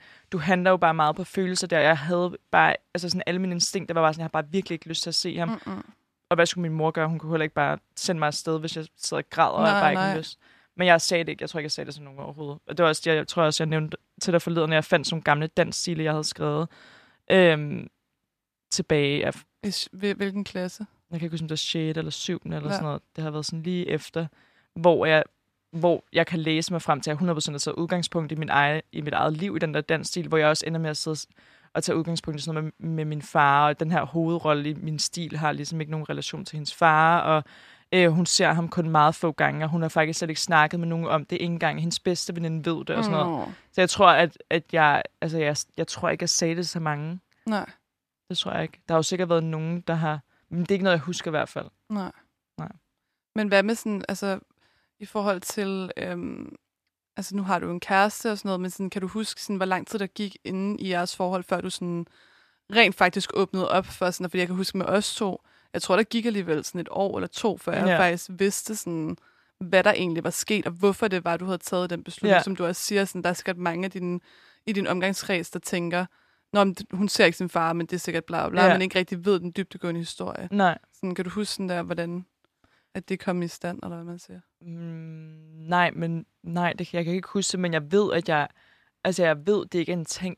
du handler jo bare meget på følelser der. Jeg havde bare, altså sådan alle mine instinkter var bare sådan, at jeg har bare virkelig ikke lyst til at se ham. Mm-mm. Og hvad skulle min mor gøre? Hun kunne heller ikke bare sende mig afsted, hvis jeg sad og græd, og arbejdede jeg bare ikke Men jeg sagde det ikke. Jeg tror ikke, jeg sagde det til nogen overhovedet. Og det var også det, jeg tror jeg også, jeg nævnte til dig forleden, at jeg fandt sådan nogle gamle dansstile, jeg havde skrevet. Øhm, tilbage af... I, hvilken klasse? Jeg kan ikke huske, om det var 6. eller 7. Nej. eller sådan noget. Det har været sådan lige efter, hvor jeg, hvor jeg kan læse mig frem til, at jeg 100% har taget udgangspunkt i, min eje i mit eget liv, i den der dansstil, hvor jeg også ender med at sidde at tage udgangspunkt i sådan noget med, med, min far, og den her hovedrolle i min stil har ligesom ikke nogen relation til hendes far, og øh, hun ser ham kun meget få gange, og hun har faktisk slet ikke snakket med nogen om det ikke engang. Hendes bedste veninde ved det, og sådan noget. Mm. Så jeg tror, at, at jeg, altså jeg, jeg tror ikke, at jeg sagde det så mange. Nej. Det tror jeg ikke. Der har jo sikkert været nogen, der har... Men det er ikke noget, jeg husker i hvert fald. Nej. Nej. Men hvad med sådan, altså, i forhold til... Øhm altså nu har du en kæreste og sådan noget, men sådan, kan du huske, sådan, hvor lang tid der gik inden i jeres forhold, før du sådan rent faktisk åbnede op for sådan, og fordi jeg kan huske med os to, jeg tror, der gik alligevel sådan et år eller to, før yeah. jeg faktisk vidste sådan, hvad der egentlig var sket, og hvorfor det var, at du havde taget den beslutning, yeah. som du også siger, sådan, der er sikkert mange af dine, i din omgangskreds, der tænker, når hun ser ikke sin far, men det er sikkert bla bla, yeah. bla men ikke rigtig ved den dybtegående historie. Nej. Så, kan du huske sådan der, hvordan at det kom i stand, eller hvad man siger? Mm, nej, men nej, det kan jeg, jeg kan ikke huske, men jeg ved, at jeg... Altså, jeg ved, det er ikke en ting,